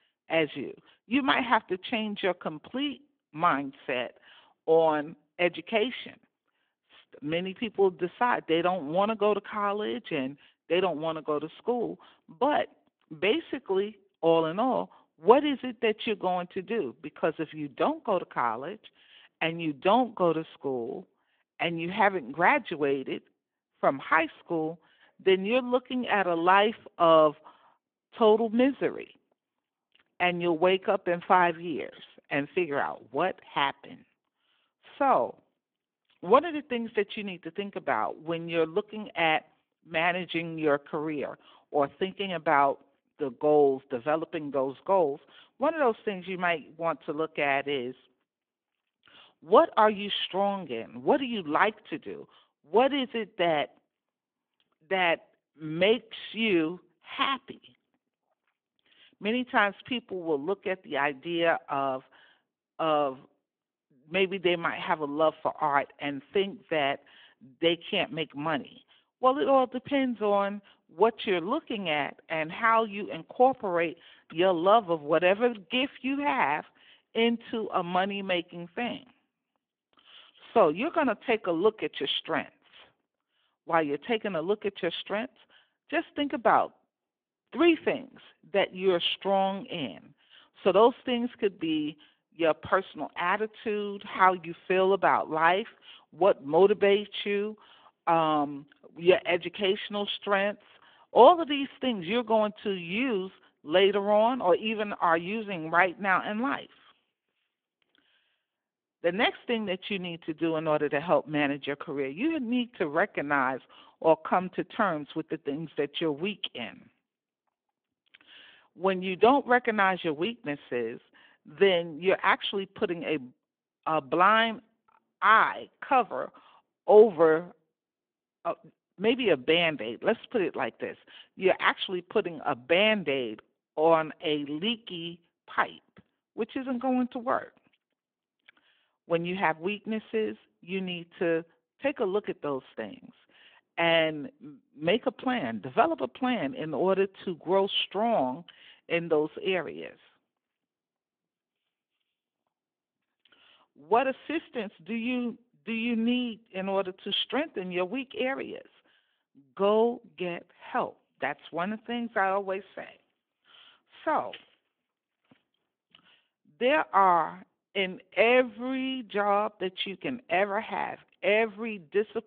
as you. You might have to change your complete mindset on education. Many people decide they don't want to go to college and they don't want to go to school. But basically, all in all, what is it that you're going to do? Because if you don't go to college, and you don't go to school and you haven't graduated from high school, then you're looking at a life of total misery. And you'll wake up in five years and figure out what happened. So, one of the things that you need to think about when you're looking at managing your career or thinking about the goals, developing those goals, one of those things you might want to look at is, what are you strong in what do you like to do what is it that that makes you happy many times people will look at the idea of of maybe they might have a love for art and think that they can't make money well it all depends on what you're looking at and how you incorporate your love of whatever gift you have into a money making thing. So, you're going to take a look at your strengths. While you're taking a look at your strengths, just think about three things that you're strong in. So, those things could be your personal attitude, how you feel about life, what motivates you, um, your educational strengths. All of these things you're going to use later on or even are using right now in life. The next thing that you need to do in order to help manage your career, you need to recognize or come to terms with the things that you're weak in. When you don't recognize your weaknesses, then you're actually putting a, a blind eye cover over a, maybe a band aid. Let's put it like this you're actually putting a band aid on a leaky pipe, which isn't going to work when you have weaknesses you need to take a look at those things and make a plan develop a plan in order to grow strong in those areas what assistance do you do you need in order to strengthen your weak areas go get help that's one of the things i always say so there are in every job that you can ever have, every